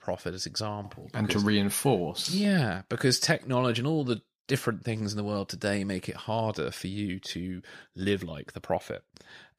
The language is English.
prophet as example because, and to reinforce. Yeah. Because technology and all the, Different things in the world today make it harder for you to live like the prophet.